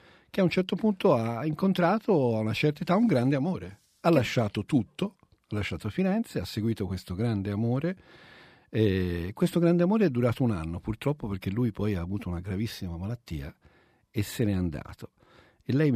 che a un certo punto ha incontrato, a una certa età, un grande amore. Ha lasciato tutto, ha lasciato Firenze, ha seguito questo grande amore. E questo grande amore è durato un anno, purtroppo, perché lui poi ha avuto una gravissima malattia e se n'è andato. E lei